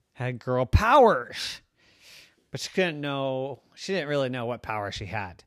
had girl powers, but she couldn't know, she didn't really know what power she had.